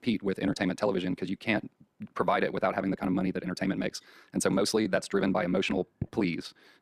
with entertainment television cuz you can't provide it without having the kind of money that entertainment makes and so mostly that's driven by emotional pleas